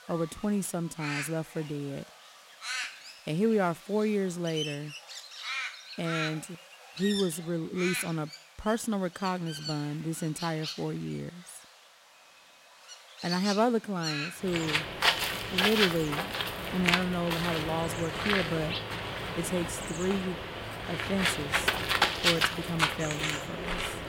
over 20 sometimes left for dead and here we are four years later and he was released on a personal recognizance bond this entire four years and i have other clients who literally i mean i don't know how the laws work here but it takes three offenses for it to become a felony for us